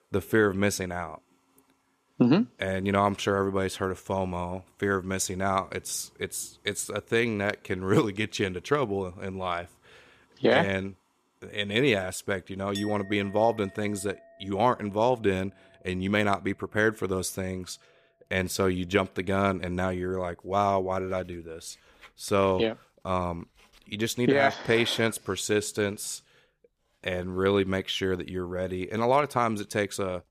the fear of missing out. Mm -hmm. And you know, I'm sure everybody's heard of FOMO, fear of missing out. It's it's it's a thing that can really get you into trouble in life, yeah. And in any aspect, you know, you want to be involved in things that you aren't involved in, and you may not be prepared for those things, and so you jump the gun, and now you're like, wow, why did I do this? So, um. You just need yeah. to have patience, persistence, and really make sure that you're ready. And a lot of times, it takes a